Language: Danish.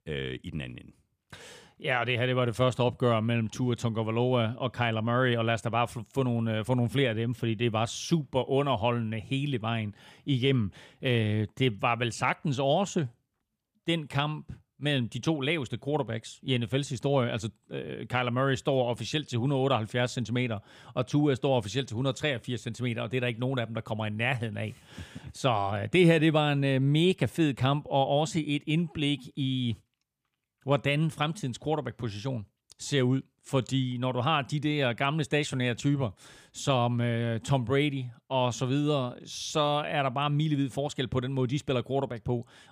i den anden ende. Ja, og det her det var det første opgør mellem Tua Tungvaloa og Kyler Murray, og lad os da bare f- få, nogle, øh, få nogle flere af dem, fordi det var super underholdende hele vejen igennem. Øh, det var vel sagtens også den kamp mellem de to laveste quarterbacks i NFL's historie. Altså, øh, Kyler Murray står officielt til 178 cm, og Tua står officielt til 183 cm, og det er der ikke nogen af dem, der kommer i nærheden af. Så øh, det her det var en øh, mega fed kamp, og også et indblik i hvordan fremtidens quarterback-position ser ud. Fordi når du har de der gamle stationære typer, som øh, Tom Brady og så videre, så er der bare en milevid forskel på den måde, de spiller quarterback på,